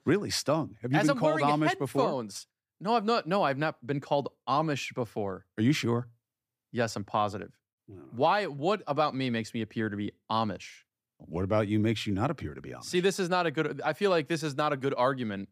Really stung. Have you as been called Amish headphones. before? No, I've not. No, I've not been called Amish before. Are you sure? Yes, I'm positive. No, no, no. Why, what about me makes me appear to be Amish? What about you makes you not appear to be Amish? See, this is not a good, I feel like this is not a good argument.